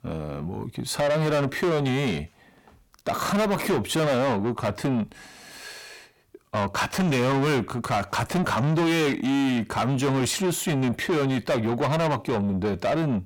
뭐 사랑해라는 표현이 딱 하나밖에 없잖아요. 그 같은 같은 내용을 그 가, 같은 강도의 이 감정을 실을 수 있는 표현이 딱 요거 하나밖에 없는데, 다른